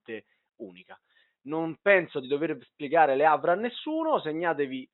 unica. Non penso di dover spiegare le Avra a nessuno, segnatevi